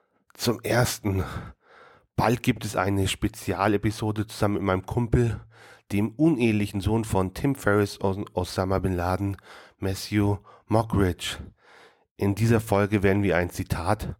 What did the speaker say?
Zum ersten bald gibt es eine Spezialepisode zusammen mit meinem Kumpel, dem unehelichen Sohn von Tim Ferris aus Osama bin Laden, Matthew Mockridge. In dieser Folge werden wir ein Zitat